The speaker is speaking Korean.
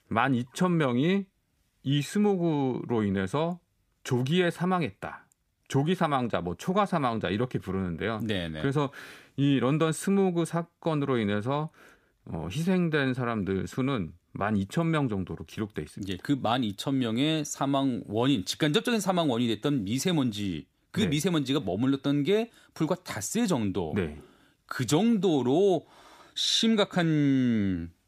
1만 2천 명이 이 스모그로 인해서 조기에 사망했다. 조기 사망자, 뭐 초과 사망자 이렇게 부르는데요. 네네. 그래서 이 런던 스모그 사건으로 인해서 희생된 사람들 수는 1만 2천 명 정도로 기록돼 있습니다. 네, 그 1만 2천 명의 사망 원인, 직간접적인 사망 원인이 됐던 미세먼지, 그 네. 미세먼지가 머물렀던 게 불과 닷새 정도. 네. 그 정도로 심각한...